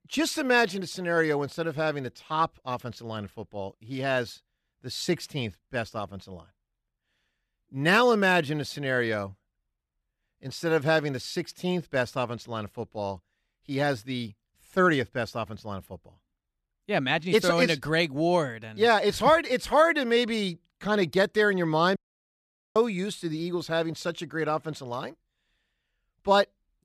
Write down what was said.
Just imagine a scenario instead of having the top offensive line of football, he has the 16th best offensive line. Now imagine a scenario. Instead of having the sixteenth best offensive line of football, he has the thirtieth best offensive line of football. Yeah, imagine he's it's, throwing it's, a Greg Ward and... Yeah, it's hard it's hard to maybe kind of get there in your mind used to the Eagles having such a great offensive line. But